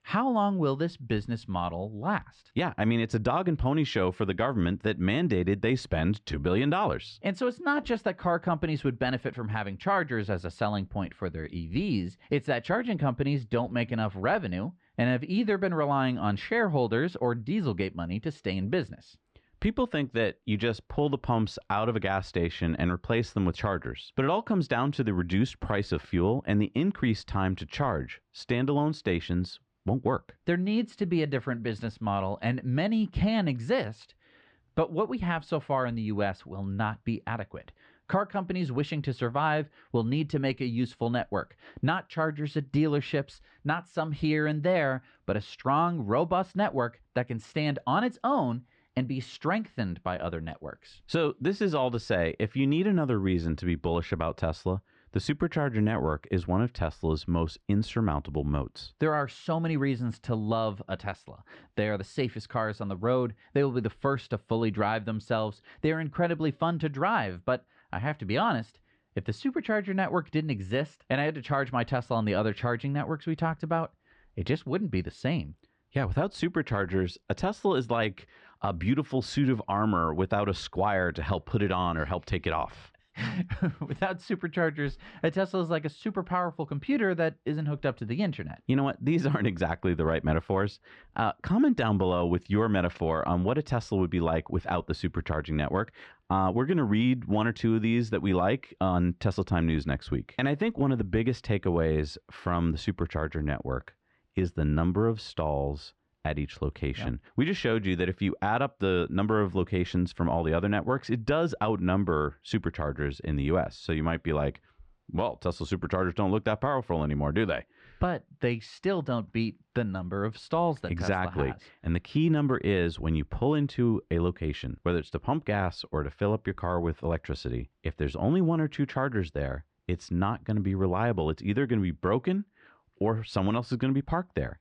How long will this business model last? Yeah, I mean, it's a dog and pony show for the government that mandated they spend $2 billion. And so it's not just that car companies would benefit from having chargers as a selling point for their EVs, it's that charging companies don't make enough revenue and have either been relying on shareholders or Dieselgate money to stay in business. People think that you just pull the pumps out of a gas station and replace them with chargers, but it all comes down to the reduced price of fuel and the increased time to charge. Standalone stations, won't work. There needs to be a different business model, and many can exist, but what we have so far in the US will not be adequate. Car companies wishing to survive will need to make a useful network, not chargers at dealerships, not some here and there, but a strong, robust network that can stand on its own and be strengthened by other networks. So, this is all to say if you need another reason to be bullish about Tesla, the Supercharger Network is one of Tesla's most insurmountable moats. There are so many reasons to love a Tesla. They are the safest cars on the road. They will be the first to fully drive themselves. They are incredibly fun to drive. But I have to be honest, if the Supercharger Network didn't exist and I had to charge my Tesla on the other charging networks we talked about, it just wouldn't be the same. Yeah, without Superchargers, a Tesla is like a beautiful suit of armor without a squire to help put it on or help take it off. without superchargers, a Tesla is like a super powerful computer that isn't hooked up to the internet. You know what? These aren't exactly the right metaphors. Uh, comment down below with your metaphor on what a Tesla would be like without the supercharging network. Uh, we're going to read one or two of these that we like on Tesla Time News next week. And I think one of the biggest takeaways from the supercharger network is the number of stalls at each location. Yeah. We just showed you that if you add up the number of locations from all the other networks, it does outnumber Superchargers in the US. So you might be like, well, Tesla Superchargers don't look that powerful anymore, do they? But they still don't beat the number of stalls that exactly. Tesla has. Exactly. And the key number is when you pull into a location, whether it's to pump gas or to fill up your car with electricity. If there's only one or two chargers there, it's not going to be reliable. It's either going to be broken or someone else is going to be parked there.